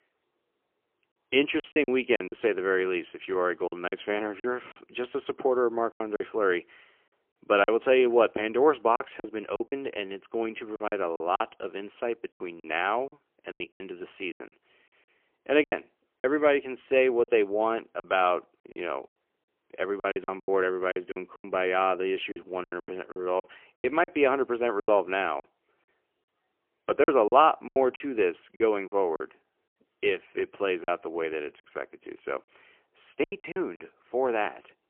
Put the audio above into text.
interesting weekend to say the very least. If you are a Golden Knights fan or if you're just a supporter of Marc Andre Fleury, but I will tell you what, Pandora's Box has been opened and it's going to provide a lot of insight between now and the end of the season. And again, everybody can say what they want about, you know, everybody's on board, everybody's doing kumbaya, the issue's 100% resolved. It might be 100% resolved now, but there's a lot more to this going forward if it plays out the way that it's expected to. So stay tuned for that